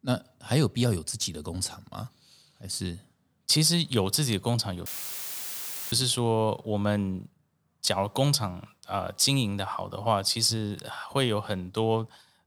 那还有必要有自己的工厂吗？还是其实有自己的工厂有就是说我们。假如工厂呃经营的好的话，其实会有很多